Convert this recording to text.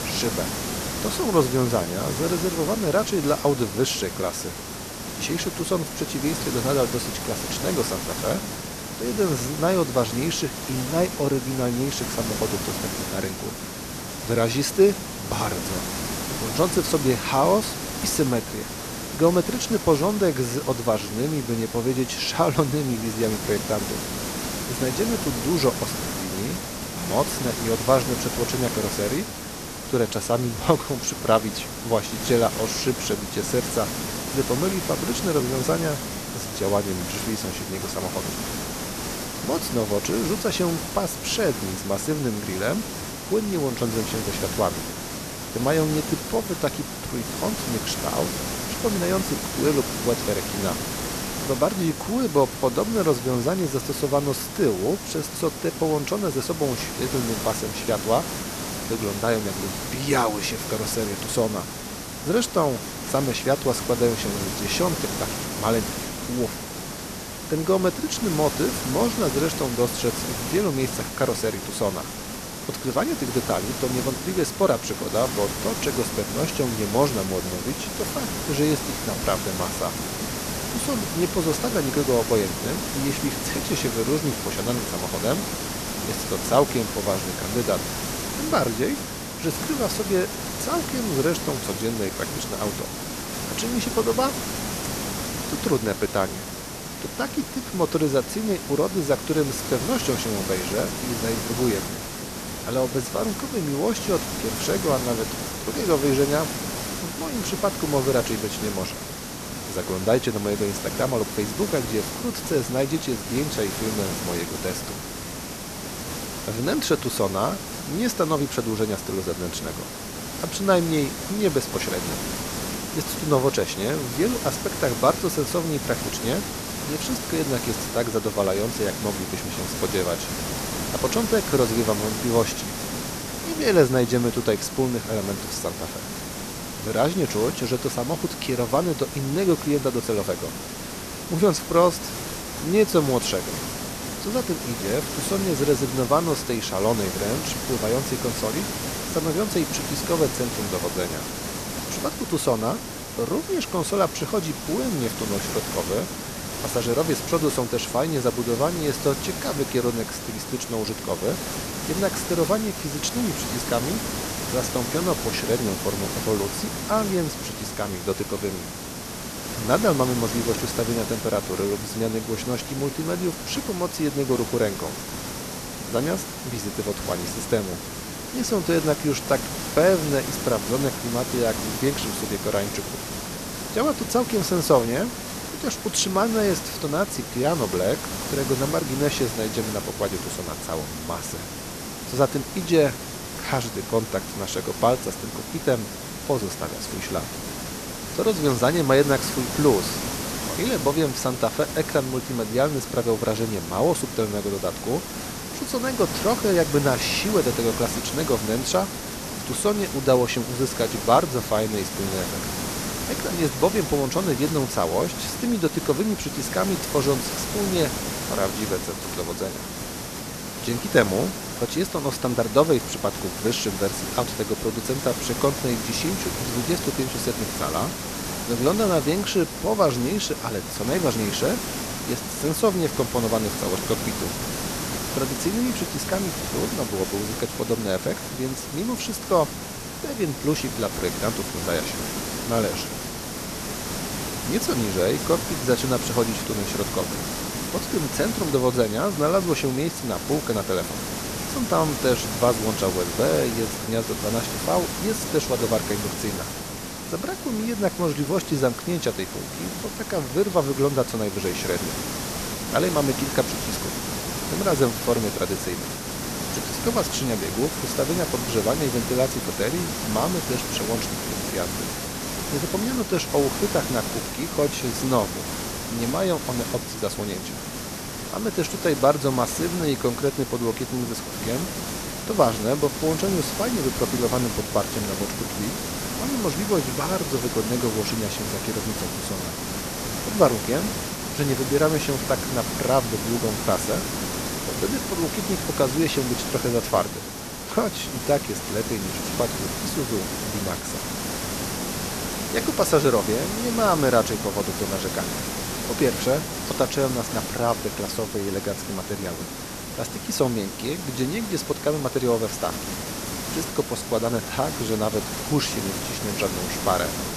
Szybę. To są rozwiązania zarezerwowane raczej dla aut wyższej klasy. Dzisiejszy Tucson w przeciwieństwie do nadal dosyć klasycznego Santa Fe to jeden z najodważniejszych i najoryginalniejszych samochodów dostępnych na rynku. Wyrazisty? Bardzo. Łączący w sobie chaos i symetrię. Geometryczny porządek z odważnymi, by nie powiedzieć szalonymi wizjami projektantów. Znajdziemy tu dużo ostrych linii, mocne i odważne przetłoczenia karoserii, które czasami mogą przyprawić właściciela o szybsze bicie serca, gdy pomyli fabryczne rozwiązania z działaniem drzwi sąsiedniego samochodu. Mocno w oczy rzuca się pas przedni z masywnym grillem, płynnie łączącym się ze światłami. Te mają nietypowy taki trójkątny kształt, przypominający kły lub płetwę rekina. Chyba bardziej kły, bo podobne rozwiązanie zastosowano z tyłu, przez co te połączone ze sobą świetlnym pasem światła Wyglądają jakby wbijały się w karoserię Tusona. Zresztą same światła składają się z dziesiątek takich maleńkich kół. Ten geometryczny motyw można zresztą dostrzec w wielu miejscach karoserii Tusona. Odkrywanie tych detali to niewątpliwie spora przygoda, bo to, czego z pewnością nie można mu odmówić, to fakt, że jest ich naprawdę masa. Tucson nie pozostawia nikogo obojętnym, i jeśli chcecie się wyróżnić posiadanym samochodem, jest to całkiem poważny kandydat. Tym bardziej, że skrywa w sobie całkiem zresztą codzienne i praktyczne auto. A czy mi się podoba? To trudne pytanie. To taki typ motoryzacyjnej urody, za którym z pewnością się obejrzę i zaintryguje mnie. Ale o bezwarunkowej miłości od pierwszego, a nawet drugiego wyjrzenia, w moim przypadku mowy raczej być nie może. Zaglądajcie na mojego Instagrama lub Facebooka, gdzie wkrótce znajdziecie zdjęcia i filmy z mojego testu. Wnętrze Tucsona. Nie stanowi przedłużenia stylu zewnętrznego. A przynajmniej nie bezpośrednio. Jest tu nowocześnie, w wielu aspektach bardzo sensownie i praktycznie, nie wszystko jednak jest tak zadowalające, jak moglibyśmy się spodziewać. Na początek rozwiewam wątpliwości. Niewiele znajdziemy tutaj wspólnych elementów z Santa Fe. Wyraźnie czuć, że to samochód kierowany do innego klienta docelowego. Mówiąc wprost, nieco młodszego. Co za tym idzie, w Tucsonie zrezygnowano z tej szalonej wręcz pływającej konsoli, stanowiącej przyciskowe centrum dowodzenia. W przypadku Tusona również konsola przychodzi płynnie w tunel środkowy, pasażerowie z przodu są też fajnie zabudowani, jest to ciekawy kierunek stylistyczno-użytkowy, jednak sterowanie fizycznymi przyciskami zastąpiono pośrednią formą ewolucji, a więc przyciskami dotykowymi. Nadal mamy możliwość ustawienia temperatury lub zmiany głośności multimediów przy pomocy jednego ruchu ręką, zamiast wizyty w otchłani systemu. Nie są to jednak już tak pewne i sprawdzone klimaty jak w większym suwie korańczyków. Działa to całkiem sensownie, chociaż utrzymane jest w tonacji piano Black, którego na marginesie znajdziemy na pokładzie na całą masę. Co za tym idzie, każdy kontakt naszego palca z tym kokpitem pozostawia swój ślad. To rozwiązanie ma jednak swój plus. O ile bowiem w Santa Fe ekran multimedialny sprawiał wrażenie mało subtelnego dodatku, wrzuconego trochę jakby na siłę do tego klasycznego wnętrza, w Tucsonie udało się uzyskać bardzo fajny i spójny efekt. Ekran jest bowiem połączony w jedną całość, z tymi dotykowymi przyciskami tworząc wspólnie prawdziwe centrum dowodzenia. Dzięki temu. Choć jest on o standardowej w przypadku wyższych wersji aut tego producenta przekątnej 10 i 25 cala, wygląda na większy, poważniejszy, ale co najważniejsze, jest sensownie wkomponowany w całość kokpitu. Z tradycyjnymi przyciskami trudno byłoby uzyskać podobny efekt, więc mimo wszystko pewien plusik dla projektantów Hyundai się. Należy. Nieco niżej kokpit zaczyna przechodzić w tunel środkowy. Pod tym centrum dowodzenia znalazło się miejsce na półkę na telefon. Są tam też dwa złącza USB, jest gniazdo 12V, jest też ładowarka indukcyjna. Zabrakło mi jednak możliwości zamknięcia tej półki, bo taka wyrwa wygląda co najwyżej średnio. Dalej mamy kilka przycisków, tym razem w formie tradycyjnej: przyciskowa skrzynia biegów, ustawienia podgrzewania i wentylacji foteli, mamy też przełącznik trybów jazdy. Nie zapomniano też o uchwytach na kubki, choć znowu. Nie mają one opcji zasłonięcia. Mamy też tutaj bardzo masywny i konkretny podłokietnik ze schowkiem. To ważne, bo w połączeniu z fajnie wyprofilowanym podparciem na boczku drzwi mamy możliwość bardzo wygodnego łożenia się za kierownicą Tucsona. Pod warunkiem, że nie wybieramy się w tak naprawdę długą trasę, bo wtedy podłokietnik okazuje się być trochę za twardy. Choć i tak jest lepiej niż w przypadku Isuzu D-Maxa. Jako pasażerowie nie mamy raczej powodów do narzekania. Po pierwsze, otaczają nas naprawdę klasowe i eleganckie materiały. Plastiki są miękkie, gdzie niegdzie spotkamy materiałowe wstawki, wszystko poskładane tak, że nawet kurz się nie wciśnie w żadną szparę.